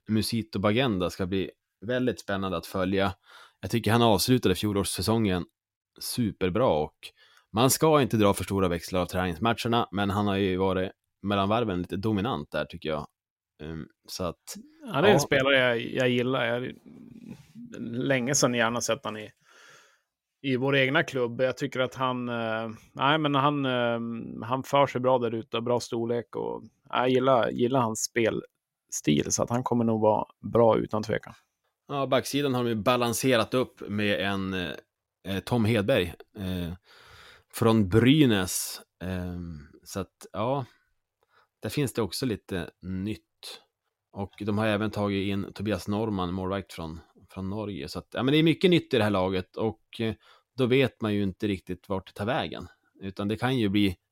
Musito Bagenda ska bli Väldigt spännande att följa. Jag tycker han avslutade fjolårssäsongen superbra. Och man ska inte dra för stora växlar av träningsmatcherna, men han har ju varit mellan varven lite dominant där, tycker jag. Um, så att, han är ja. en spelare jag, jag gillar. Jag, länge sedan jag gärna sett är i, i vår egna klubb. Jag tycker att han, uh, nej, men han, uh, han för sig bra där ute, bra storlek. Och, jag gillar, gillar hans spelstil, så att han kommer nog vara bra utan tvekan. Ja, baksidan har de ju balanserat upp med en eh, Tom Hedberg eh, från Brynäs. Eh, så att, ja, där finns det också lite nytt. Och de har även tagit in Tobias Norman målvakt från, från Norge. Så att, ja, men det är mycket nytt i det här laget. Och eh, då vet man ju inte riktigt vart det tar vägen. Utan det kan ju bli